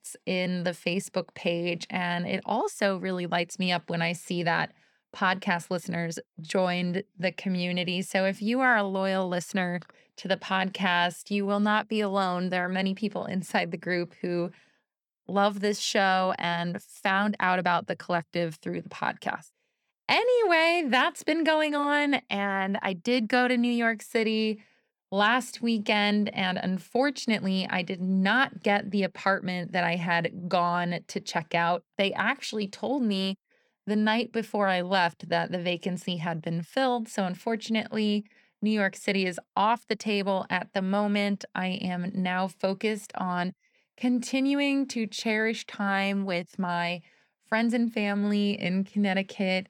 in the Facebook page. And it also really lights me up when I see that podcast listeners joined the community. So, if you are a loyal listener to the podcast, you will not be alone. There are many people inside the group who love this show and found out about the collective through the podcast. Anyway, that's been going on, and I did go to New York City last weekend. And unfortunately, I did not get the apartment that I had gone to check out. They actually told me the night before I left that the vacancy had been filled. So, unfortunately, New York City is off the table at the moment. I am now focused on continuing to cherish time with my. Friends and family in Connecticut